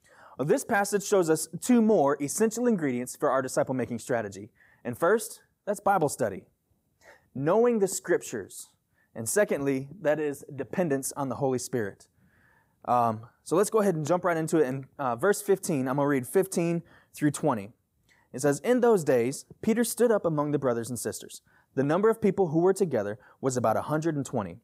This passage shows us two more essential ingredients for our disciple making strategy. And first, that's Bible study, knowing the scriptures. And secondly, that is dependence on the Holy Spirit. Um, So let's go ahead and jump right into it. In uh, verse 15, I'm going to read 15 through 20. It says, In those days, Peter stood up among the brothers and sisters. The number of people who were together was about 120,